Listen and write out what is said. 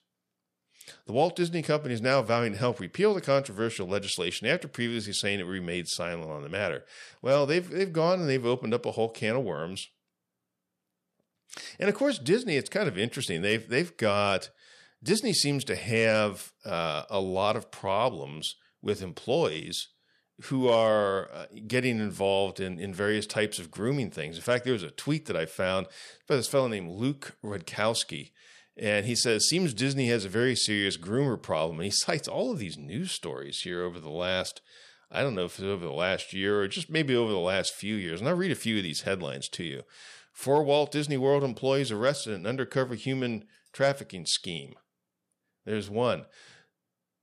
The Walt Disney Company is now vowing to help repeal the controversial legislation after previously saying it remained silent on the matter. Well, they've, they've gone and they've opened up a whole can of worms. And of course, Disney, it's kind of interesting. They've, they've got, Disney seems to have uh, a lot of problems with employees. Who are getting involved in in various types of grooming things? In fact, there was a tweet that I found by this fellow named Luke Rudkowski, and he says, "Seems Disney has a very serious groomer problem." And He cites all of these news stories here over the last—I don't know if it was over the last year or just maybe over the last few years—and I will read a few of these headlines to you. Four Walt Disney World employees arrested in undercover human trafficking scheme. There's one.